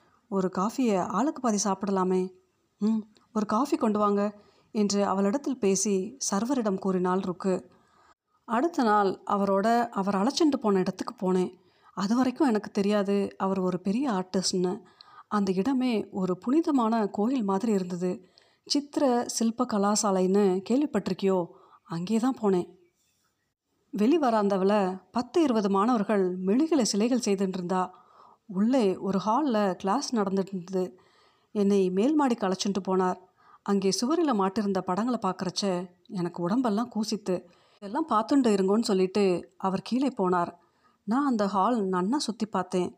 ஒரு காஃபியை ஆளுக்கு பாதி சாப்பிடலாமே ம் ஒரு காஃபி கொண்டு வாங்க என்று அவளிடத்தில் பேசி சர்வரிடம் கூறினால் ருக்கு அடுத்த நாள் அவரோட அவர் அழைச்சிட்டு போன இடத்துக்கு போனேன் அது வரைக்கும் எனக்கு தெரியாது அவர் ஒரு பெரிய ஆர்டிஸ்ட்னு அந்த இடமே ஒரு புனிதமான கோயில் மாதிரி இருந்தது சித்திர சில்ப கலாசாலைன்னு கேள்விப்பட்டிருக்கியோ அங்கே தான் போனேன் வெளி வராந்தவளை பத்து இருபது மாணவர்கள் மெழுகில சிலைகள் செய்துட்டு இருந்தா உள்ளே ஒரு ஹாலில் கிளாஸ் நடந்துட்டு இருந்தது என்னை மேல் மாடிக்கு அழைச்சிட்டு போனார் அங்கே சுவரில் மாட்டிருந்த படங்களை பார்க்குறச்ச எனக்கு உடம்பெல்லாம் கூசித்து இதெல்லாம் பார்த்துட்டு இருங்கன்னு சொல்லிட்டு அவர் கீழே போனார் நான் அந்த ஹால் நன்னா சுற்றி